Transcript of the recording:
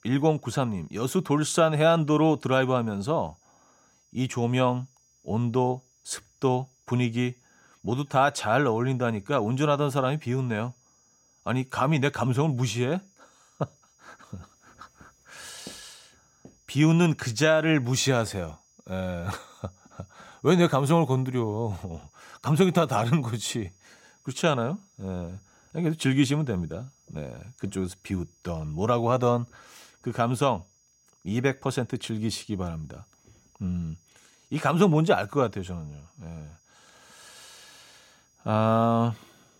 1093님. 여수 돌산 해안도로 드라이브하면서 이 조명, 온도, 습도, 분위기 모두 다잘 어울린다니까 운전하던 사람이 비웃네요. 아니, 감히내 감성을 무시해? 비웃는 그 자를 무시하세요. 예. 왜내 감성을 건드려? 감성이 다 다른 거지. 그렇지 않아요? 예. 네. 즐기시면 됩니다. 네. 그쪽에서 비웃던, 뭐라고 하던 그 감성, 200% 즐기시기 바랍니다. 음. 이 감성 뭔지 알것 같아요, 저는요. 예. 네. 아,